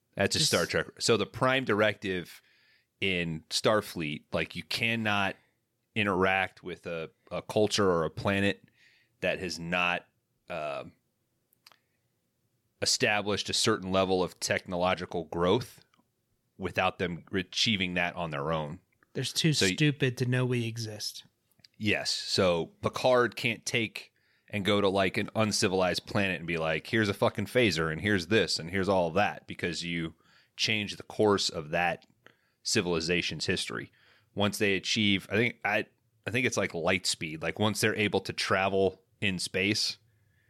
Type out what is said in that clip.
that's Just, a Star Trek. So, the prime directive in Starfleet like, you cannot interact with a, a culture or a planet that has not uh, established a certain level of technological growth without them achieving that on their own. They're too so stupid you, to know we exist. Yes, so Picard can't take and go to like an uncivilized planet and be like here's a fucking phaser and here's this and here's all of that because you change the course of that civilization's history once they achieve i think I, I think it's like light speed like once they're able to travel in space